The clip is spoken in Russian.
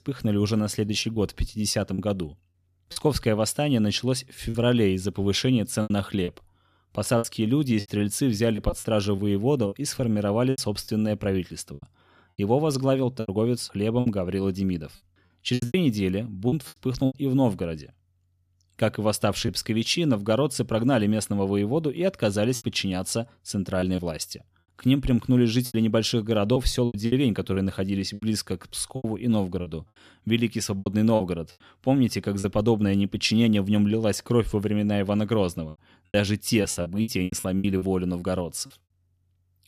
уже на следующий год, в 1950 году. Псковское восстание началось в феврале из-за повышения цен на хлеб. Посадские люди и стрельцы взяли под стражу воеводу и сформировали собственное правительство. Его возглавил торговец хлебом Гаврила Демидов. Через две недели бунт вспыхнул и в Новгороде. Как и восставшие псковичи, новгородцы прогнали местного воеводу и отказались подчиняться центральной власти. К ним примкнули жители небольших городов, сел и деревень, которые находились близко к Пскову и Новгороду. Великий свободный Новгород. Помните, как за подобное неподчинение в нем лилась кровь во времена Ивана Грозного? Даже те события не сломили волю новгородцев.